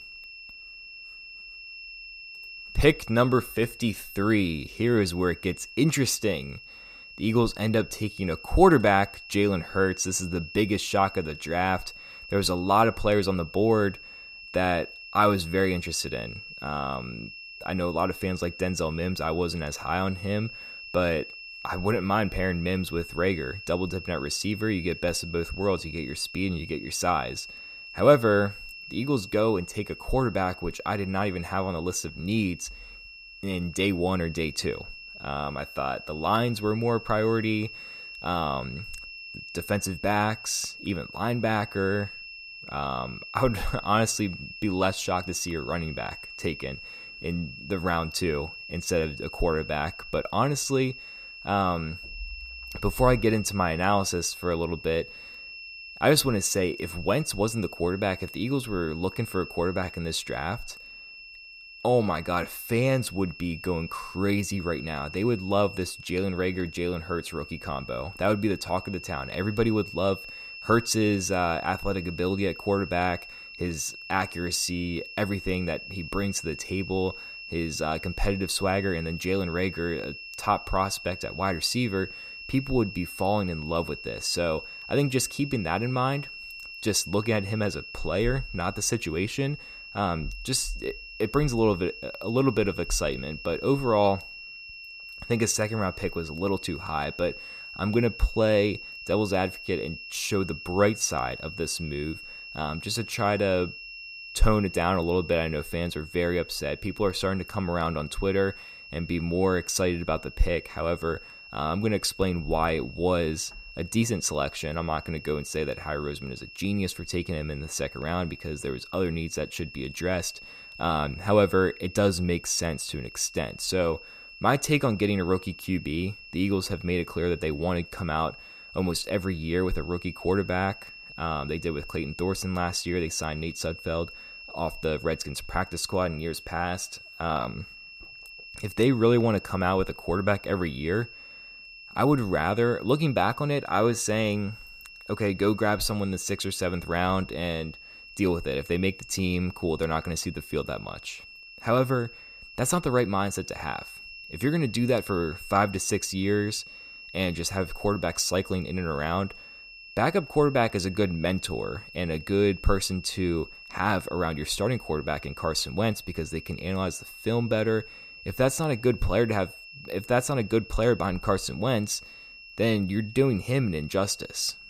pick number 53 here is where it gets interesting the eagles end up taking a quarterback jalen Hurts. this is the biggest shock of the draft there was a lot of players on the board that i was very interested in um, i know a lot of fans like denzel mims i wasn't as high on him but i wouldn't mind pairing mims with rager double dip net receiver you get best of both worlds you get your speed and you get your size however the eagles go and take a quarterback which i did not even have on the list of needs in day one or day two um, i thought the lines were more priority um, defensive backs even linebacker um, i would honestly be less shocked to see a running back taken in the round two instead of a quarterback but honestly um, before i get into my analysis for a little bit I just want to say, if Wentz wasn't the quarterback, if the Eagles were looking for a quarterback in this draft, oh my God, fans would be going crazy right now. They would love this Jalen Rager, Jalen Hurts rookie combo. That would be the talk of the town. Everybody would love Hurts's uh, athletic ability at quarterback, his accuracy, everything that he brings to the table, his uh, competitive swagger, and then Jalen Rager, a top prospect at wide receiver. People would be falling in love with this, so I think just keeping that in mind, just looking at him as a player, not the situation, um, just it, it brings a little bit, a little bit of excitement. But overall, I think his second round pick was a little too high. But I'm gonna play devil's advocate and show the bright side of this move, um, just to try to tone it down a little bit. I know fans are very upset. People are starting to come around on Twitter and be more excited about the pick. However. I'm going to explain why it was a decent selection. I'm not going to go and say that Harry Roseman is a genius for taking him in the second round because there was other needs that should be addressed. Um, however, it does make sense to an extent. So my take on getting a rookie QB, the Eagles have made it clear that they want to come out almost every year with a rookie quarterback. Um, they did with Clayton Thorson last year. They signed Nate Sudfeld off the Redskins practice squad in years past. Um, if they really want to come out with a quarterback every year, I would rather looking back on it I was saying okay go grab someone in the 6th or 7th round and deal with it if they make the team cool they're not going to see the field that much. However, that's not the right mindset to have. If you're going to do that for 5 to 6 years and just have quarterback cycling in and around, backup quarterback is a good mentor and a good person to have around your starting quarterback in Carson Wentz because they can analyze the film better. If that's not a good player to have if that's not a good player behind Carson Wentz, then you're doing him an injustice.